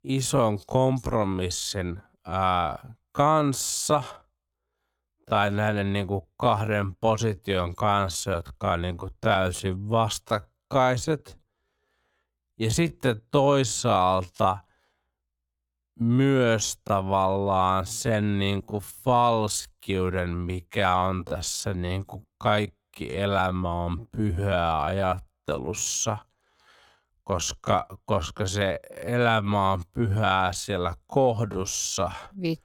ison kompromissin ää, kanssa, tai näiden niinku kahden position kanssa, jotka on niinku täysin vastakkaiset, ja sitten toisaalta myös tavallaan sen niinku falskiuden, mikä on tässä niinku kaikki elämä on pyhää ajattelussa, koska, koska, se elämä on pyhää siellä kohdussa.